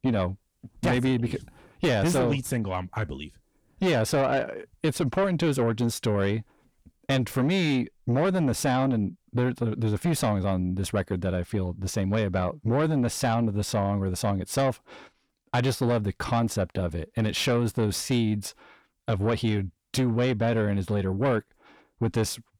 you know, Definitely. maybe because, yeah. This so, is the lead single, I'm, I believe. Yeah. So I, it's important to his origin story. And for me, more than the sound, and there, there's a few songs on this record that I feel the same way about, more than the sound of the song or the song itself, I just love the concept of it. And it shows those seeds of what he would do way better in his later work with this